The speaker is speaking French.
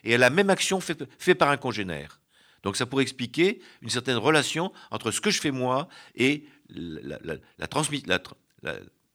et à la même action faite fait par un congénère. Donc, ça pourrait expliquer une certaine relation entre ce que je fais moi et la, la, la, la, transmi, la, la tra,